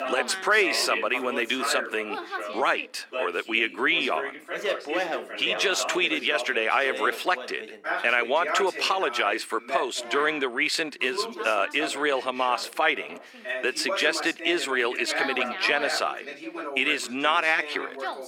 let's praise somebody when they do something right or that we agree on. He just tweeted yesterday. I have reflected, and I want to apologize for posts during the recent is Israel-Hamas fighting that suggested Israel is committing genocide. It is not accurate.